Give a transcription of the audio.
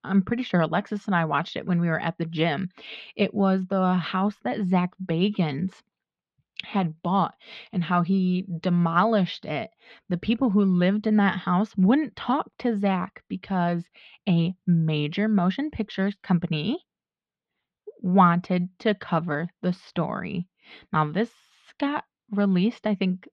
I'm pretty sure Alexis and I watched it when we were at the gym. It was the house that Zach Bagans had bought and how he demolished it. The people who lived in that house wouldn't talk to Zach because a major motion pictures company wanted to cover the story. Now, this got released, I think,